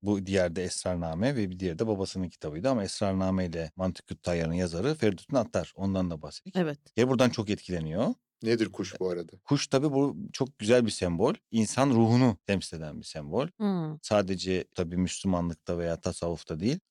Bu diğerde Esrarname ve bir diğer de babasının kitabıydı ama Esrarname ile Mantıkü Tayyar'ın yazarı Feridun Attar ondan da bahsettik. Evet. Ya buradan çok etkileniyor. Nedir kuş bu arada? Kuş tabii bu çok güzel bir sembol. İnsan ruhunu temsil eden bir sembol. Hmm. Sadece tabii Müslümanlıkta veya tasavvufta değil